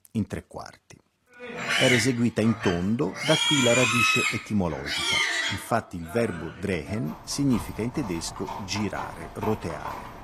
in tre quarti. Era eseguita in tondo, da qui la radice etimologica. Infatti il verbo Drehen significa in tedesco girare, roteare.